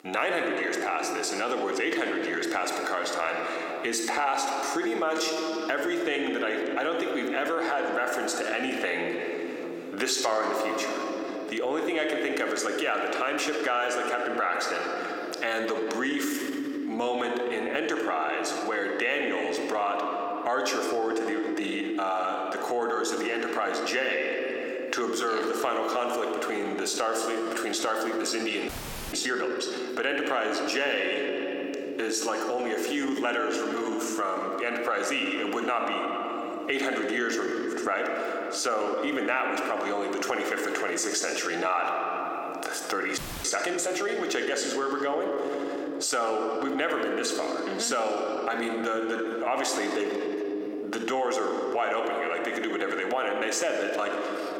900 years past this, in other words, 800 years past Picard's time, is past pretty much everything that I, I don't think we've ever had reference to anything this far in the future. The only thing I can think of is like, yeah, the time ship guys like Captain Braxton and the brief moment in Enterprise where Daniels brought Archer forward to the the, uh, the corridors of the Enterprise J to observe yeah. the final conflict between the starfleet between starfleet the zindi and the sphere builders but enterprise j is like only a few letters removed from enterprise e it would not be 800 years removed right so even that was probably only the 25th or 26th century not the 32nd century which i guess is where we're going so we've never been this far mm-hmm. so i mean the the obviously they've the doors are wide open here like they could do whatever they wanted and they said that like